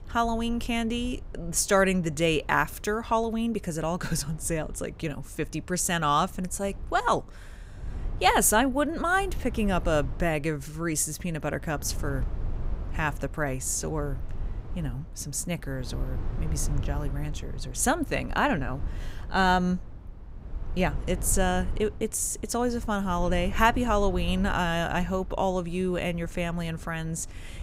halloween candy starting the day after halloween because it all goes on sale it's like you know 50% off and it's like well yes i wouldn't mind picking up a bag of reese's peanut butter cups for Half the price, or you know, some Snickers, or maybe some Jolly Ranchers, or something. I don't know. Um, yeah, it's uh, it, it's it's always a fun holiday. Happy Halloween! Uh, I hope all of you and your family and friends